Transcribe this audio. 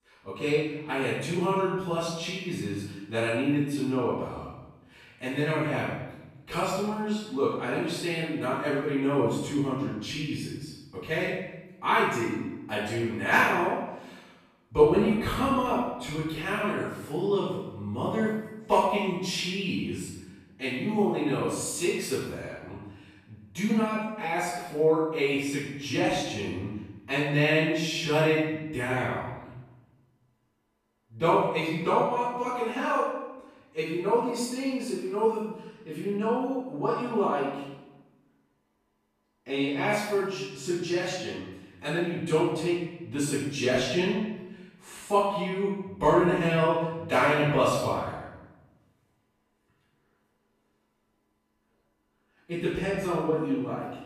Okay? I had 200 plus cheeses that I needed to know about. And then I would have. Customers, look, I understand not everybody knows 200 cheeses, okay? I didn't. I do now. But when you come up to a counter full of motherfucking cheese and you only know six of them, do not ask for a suggestion and then shut it down. Don't, if you don't want fucking help, if you know these things if you know the if you know what you like and you ask for a suggestion and then you don't take the suggestion fuck you burn in hell die in a bus fire it depends on what you like